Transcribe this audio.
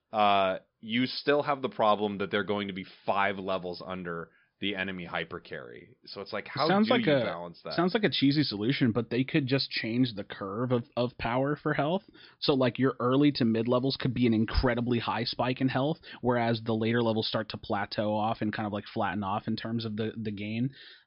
uh, you still have the problem that they're going to be five levels under the enemy hyper carry. So it's like, how it sounds do like you a, balance that? Sounds like a cheesy solution, but they could just change the curve of of power for health. So like your early to mid levels could be an incredibly high spike in health, whereas the later levels start to plateau off and kind of like flatten off in terms of the the gain.